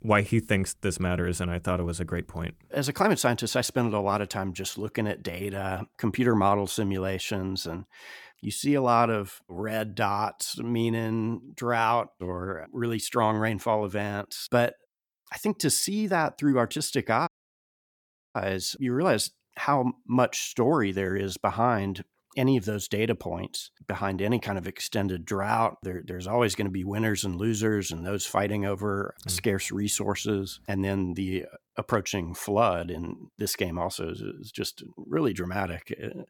why he thinks this matters, and I thought it was a great point. As a climate scientist, I spend a lot of time just looking at data, computer model simulations, and. You see a lot of red dots meaning drought or really strong rainfall events. But I think to see that through artistic eyes, you realize how much story there is behind any of those data points, behind any kind of extended drought. There, there's always going to be winners and losers and those fighting over mm-hmm. scarce resources. And then the approaching flood in this game also is, is just really dramatic. It,